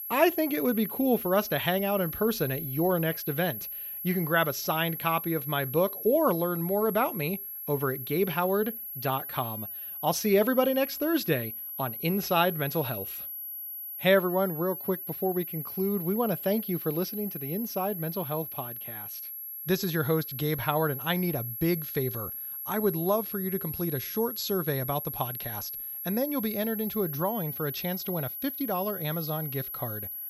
I think it would be cool for us to hang out in person at your next event. You can grab a signed copy of my book or learn more about me over at gabehoward.com. I'll see everybody next Thursday on Inside Mental Health. Hey everyone, real quick before we conclude, we want to thank you for listening to the Inside Mental Health podcast. This is your host Gabe Howard and I need a big favor. I would love for you to complete a short survey about the podcast, and then you'll be entered into a drawing for a chance to win a $50 Amazon gift card.